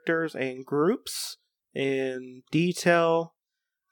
and groups in detail